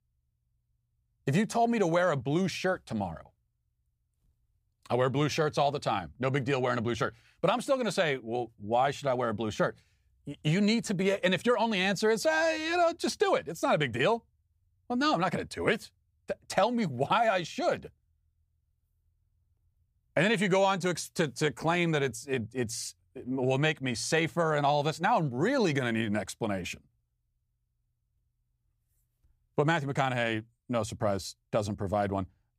If you told me to wear a blue shirt tomorrow, I wear blue shirts all the time. No big deal wearing a blue shirt. But I'm still going to say, well, why should I wear a blue shirt? Y- you need to be. And if your only answer is, hey, you know, just do it. It's not a big deal. Well, no, I'm not going to do it tell me why I should and then if you go on to ex- to, to claim that it's it, it's it will make me safer and all of this now I'm really going to need an explanation but Matthew McConaughey no surprise doesn't provide one